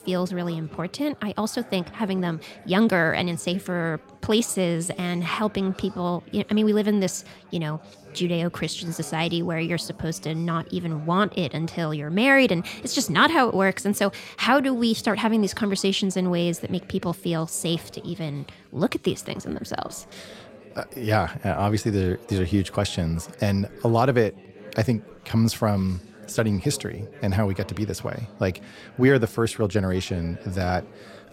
feels really important, I also think having them younger and in safer places and helping people. You know, I mean, we live in this, you know, Judeo Christian society where you're supposed to not even want it until you're married and it's just not how it works. And so, how do we start having these conversations in ways that make people feel safe to even look at these things in themselves? Uh, yeah, obviously, these are huge questions. And a lot of it, I think, comes from studying history and how we got to be this way. Like, we are the first real generation that